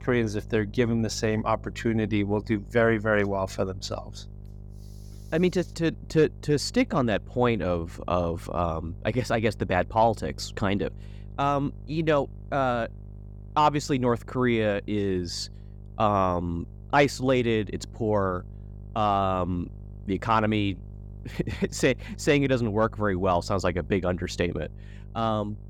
Koreans, if they're given the same opportunity, will do very, very well for themselves. I mean to to, to to stick on that point of of um, I guess I guess the bad politics kind of um, you know uh, obviously North Korea is um, isolated it's poor um, the economy say, saying it doesn't work very well sounds like a big understatement um,